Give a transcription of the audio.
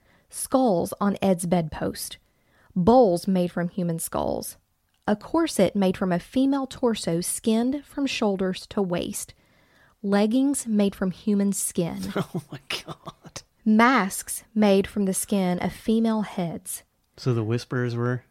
skulls on ed's bedpost bowls made from human skulls a corset made from a female torso skinned from shoulders to waist leggings made from human skin oh my god masks made from the skin of female heads so the whispers were